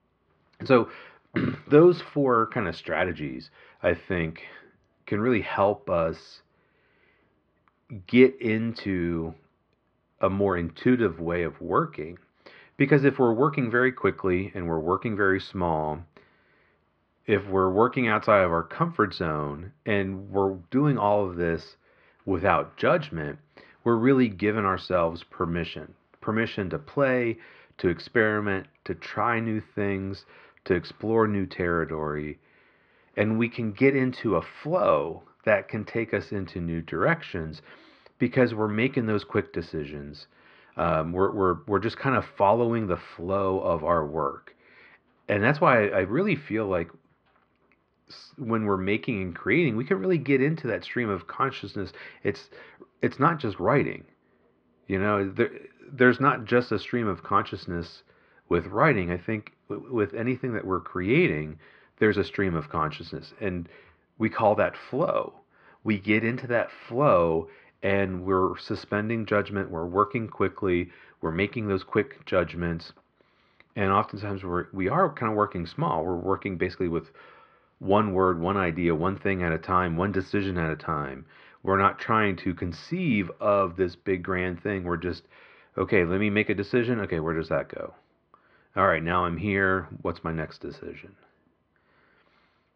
So those four kind of strategies, I think can really help us get into a more intuitive way of working because if we're working very quickly and we're working very small, if we're working outside of our comfort zone and we're doing all of this, Without judgment, we're really giving ourselves permission, permission to play, to experiment, to try new things, to explore new territory. And we can get into a flow that can take us into new directions because we're making those quick decisions. Um, we're, we're, we're just kind of following the flow of our work. And that's why I, I really feel like. When we're making and creating, we can really get into that stream of consciousness. It's, it's not just writing, you know. There, there's not just a stream of consciousness with writing. I think with anything that we're creating, there's a stream of consciousness, and we call that flow. We get into that flow, and we're suspending judgment. We're working quickly. We're making those quick judgments, and oftentimes we're we are kind of working small. We're working basically with. One word, one idea, one thing at a time, one decision at a time. We're not trying to conceive of this big grand thing. We're just, okay, let me make a decision. Okay, where does that go? All right, now I'm here. What's my next decision?